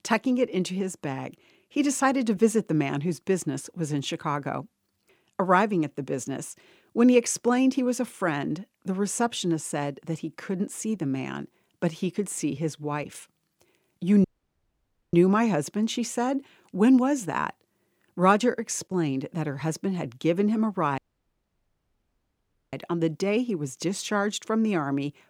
Tucking it into his bag, he decided to visit the man whose business was in Chicago. Arriving at the business, when he explained he was a friend, the receptionist said that he couldn't see the man, but he could see his wife. You knew my husband, she said. When was that? Roger explained that her husband had given him a ride on the day he was discharged from the Army.